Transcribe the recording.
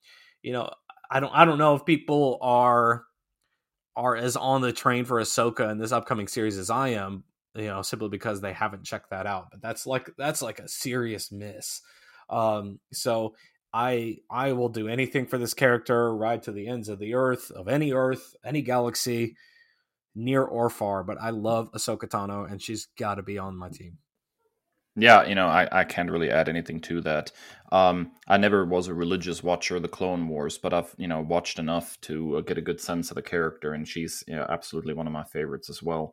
you know I don't I don't know if people are are as on the train for Ahsoka in this upcoming series as I am, you know, simply because they haven't checked that out. But that's like that's like a serious miss. Um, so I I will do anything for this character, ride to the ends of the earth of any earth, any galaxy, near or far. But I love Ahsoka Tano, and she's got to be on my team. Yeah, you know, I, I can't really add anything to that. Um, I never was a religious watcher of the Clone Wars, but I've you know watched enough to get a good sense of the character, and she's you know, absolutely one of my favorites as well.